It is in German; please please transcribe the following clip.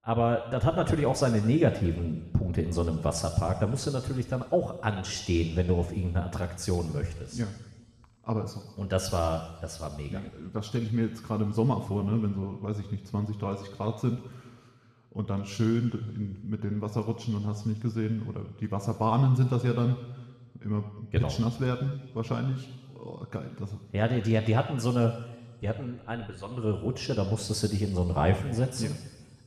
Aber das hat natürlich auch seine negativen Punkte in so einem Wasserpark. Da musst du natürlich dann auch anstehen, wenn du auf irgendeine Attraktion möchtest. Ja. Aber ist Und das war, das war mega. mega. Das stelle ich mir jetzt gerade im Sommer vor, ne? wenn so, weiß ich nicht, 20, 30 Grad sind. Und dann schön in, mit den Wasserrutschen und hast du nicht gesehen, oder die Wasserbahnen sind das ja dann immer nass werden, wahrscheinlich. Oh, geil. Das. Ja, die, die, die hatten so eine, die hatten eine besondere Rutsche, da musstest du dich in so einen Reifen setzen. Ja.